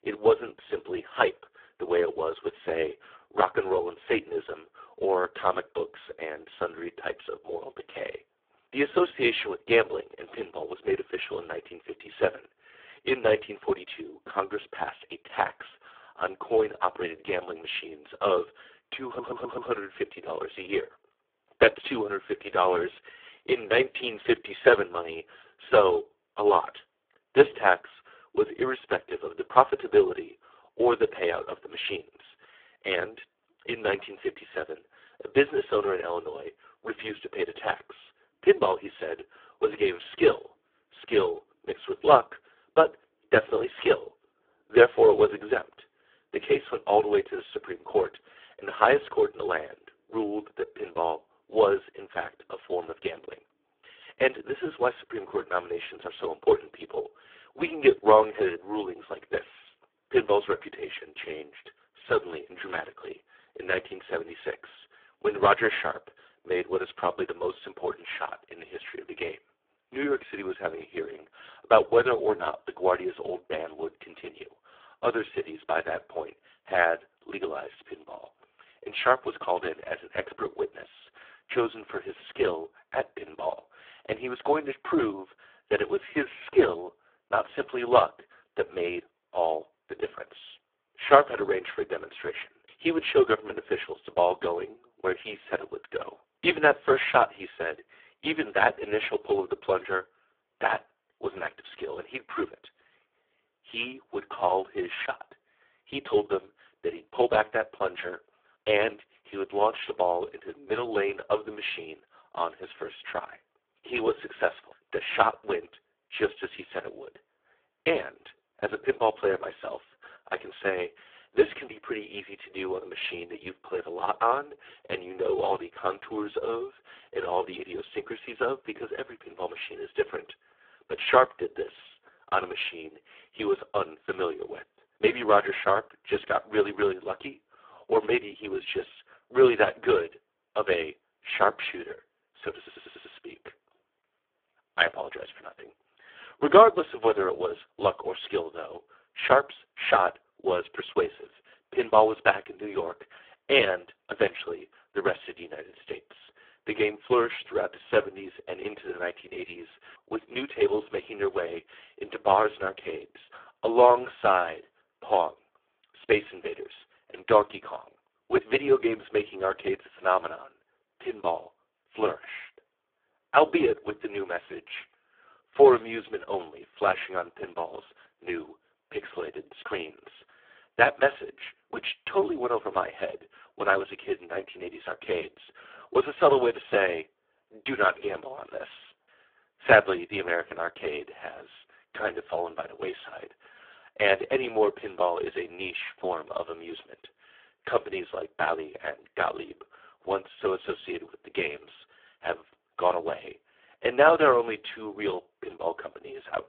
it wasn't simply hype the way it was with, say, rock and roll and Satanism, or comic books and sundry types of moral decay. The association with gambling and pinball was made official in 1957. In 1942, Congress passed a tax on coin operated gambling machines of $250 a year. That's $250 in 1957 money, so a lot. This tax was irrespective of the profitability or the payout of the machines. And in 1957, a business owner in Illinois refused to pay the tax. Pinball, he said, was a game of skill, skill mixed with luck, but definitely skill. Therefore, it was exempt. The case went all the way to the Supreme Court, and the highest court in the land ruled that pinball was, in fact, a form of gambling. And this is why Supreme Court nominations are so important, people. We can get wrong headed rulings like this. Pinball's reputation changed suddenly and dramatically in 1976 when Roger Sharp made what is probably the most important shot in the history of the game. New York City was having a hearing about whether or not LaGuardia's old ban would continue. Other cities by that point had legalized pinball. And Sharp was called in as an expert witness, chosen for his skill at pinball. And he was going to prove that it was his skill. Not simply luck that made all the difference. Sharp had arranged for a demonstration. He would show government officials the ball going where he said it would go. Even that first shot, he said, even that initial pull of the plunger, that was an act of skill, and he'd prove it. He would call his shot. He told them that he'd pull back that plunger, and he would launch the ball into the middle lane of the machine on his first try. He was successful. The shot went. Just as he said it would. And as a pinball player myself, I can say this can be pretty easy to do on a machine that you've played a lot on and you know all the contours of and all the idiosyncrasies of because every pinball machine is different. But Sharp did this on a machine he was unfamiliar with. Maybe Roger Sharp just got really, really lucky, or maybe he was just really that good of a sharpshooter, so to speak. I apologize for nothing. Regardless of whether it was luck or skill, though, Sharp's shot was persuasive. Pinball was back in New York and, eventually, the rest of the United States. The game flourished throughout the 70s and into the 1980s, with new tables making their way into bars and arcades alongside Pong, Space Invaders, and Donkey Kong. With video games making arcades a phenomenon, pinball flourished. Albeit with the new message, for amusement only, flashing on pinball's new pixelated screens, that message, which totally went over my head when I was a kid in 1980s arcades, was a subtle way to say, "Do not gamble on this." Sadly, the American arcade has kind of fallen by the wayside, and any more pinball is a niche form of amusement. Companies like Bally and Gottlieb, once so associated with the games, have gone away. And now there are only two real pinball companies out